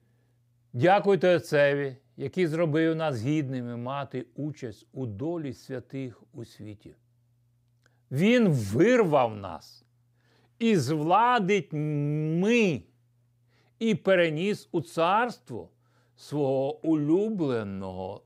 Дякую Тойцеві, який зробив нас гідними мати участь у долі святих у світі. Він вирвав нас і звладить ми. І переніс у царство свого улюбленого